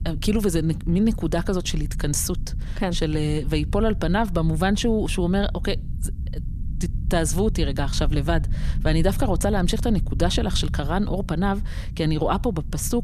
כאילו, וזה מין נקודה כזאת של התכנסות. כן. של ויפול על פניו במובן שהוא, שהוא אומר, אוקיי, תעזבו אותי רגע עכשיו לבד. ואני דווקא רוצה להמשיך את הנקודה שלך, של קרן אור פניו, כי אני רואה פה